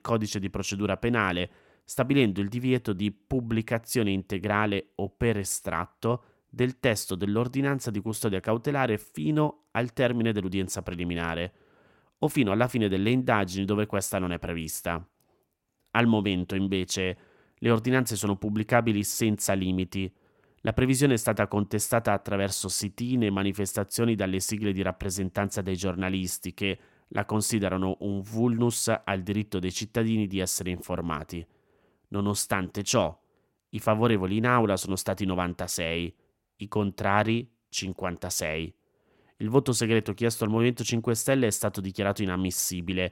codice di procedura penale, stabilendo il divieto di pubblicazione integrale o per estratto del testo dell'ordinanza di custodia cautelare fino al termine dell'udienza preliminare, o fino alla fine delle indagini dove questa non è prevista. Al momento invece le ordinanze sono pubblicabili senza limiti. La previsione è stata contestata attraverso sitine e manifestazioni dalle sigle di rappresentanza dei giornalisti che la considerano un vulnus al diritto dei cittadini di essere informati. Nonostante ciò, i favorevoli in aula sono stati 96, i contrari 56. Il voto segreto chiesto al Movimento 5 Stelle è stato dichiarato inammissibile